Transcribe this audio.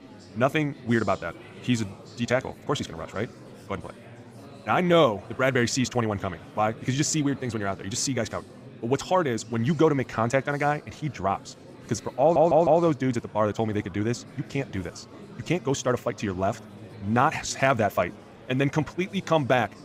Nothing weird about that. He's a D tackle. Of course he's going to rush, right? Go ahead and play. Now I know that Bradbury sees 21 coming. Why? Because you just see weird things when you're out there. You just see guys coming. But what's hard is when you go to make contact on a guy and he drops. Because for all those dudes at the bar that told me they could do this, you can't do this. You can't go start a fight to your left, not have that fight, and then completely come back